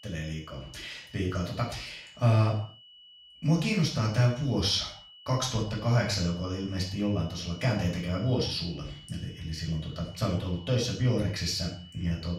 liikaa. liikaa. Tota, uh, mua kiinnostaa tämä vuosi. 2008, joka oli ilmeisesti jollain tasolla käänteentekevä vuosi sulle. Eli, eli silloin tota, sä olit ollut töissä Bioreksissä ja